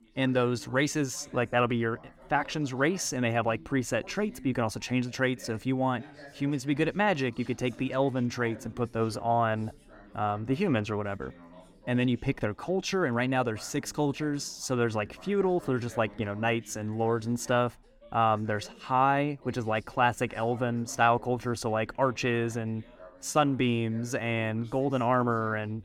and those races, like that'll be your faction's race, and they have like preset traits, but you can also change the traits. So if you want humans to be good at magic, you could take the elven traits and put those on um, the humans or whatever. And then you pick their culture, and right now there's six cultures. So there's like feudal, so there's just like, you know, knights and lords and stuff. Um, there's high, which is like classic elven style culture, so like arches and sunbeams and golden armor and